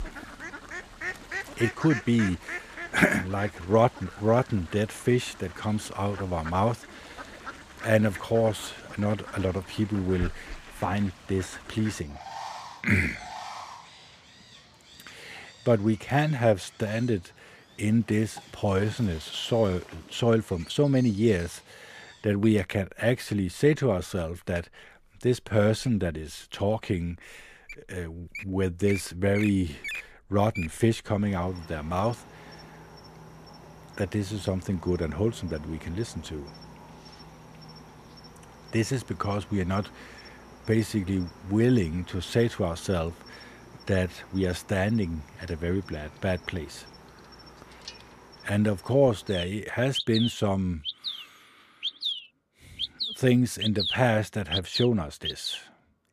It could be like rotten, rotten, dead fish that comes out of our mouth. And of course, not a lot of people will find this pleasing. but we can have standed in this poisonous soil, soil for so many years that we can actually say to ourselves that this person that is talking uh, with this very rotten fish coming out of their mouth that this is something good and wholesome that we can listen to this is because we are not basically willing to say to ourselves that we are standing at a very bad place. and of course there has been some things in the past that have shown us this.